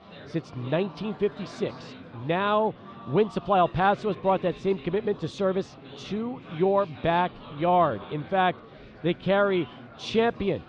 since 1956. Now, Wind Supply El Paso has brought that same commitment to service to your backyard. In fact, they carry champion